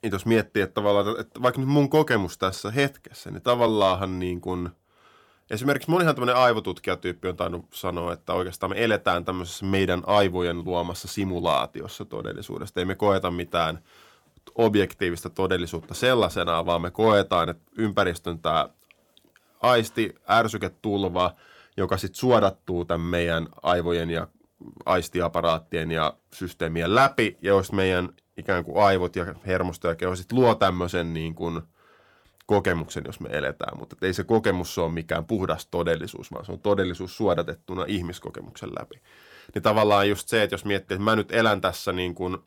jos miettii, että, tavallaan, että vaikka nyt mun kokemus tässä hetkessä, niin tavallaanhan niin kuin... Esimerkiksi monihan tämmöinen aivotutkijatyyppi on tainnut sanoa, että oikeastaan me eletään tämmöisessä meidän aivojen luomassa simulaatiossa todellisuudesta. Ei me koeta mitään objektiivista todellisuutta sellaisenaan, vaan me koetaan, että ympäristön tämä aisti, ärsyketulva joka sitten suodattuu tämän meidän aivojen ja aistiaparaattien ja systeemien läpi, ja jos meidän ikään kuin aivot ja hermosto ja keho sit luo tämmöisen niin kokemuksen, jos me eletään, mutta ei se kokemus ole mikään puhdas todellisuus, vaan se on todellisuus suodatettuna ihmiskokemuksen läpi. Niin tavallaan just se, että jos miettii, että mä nyt elän tässä niin kuin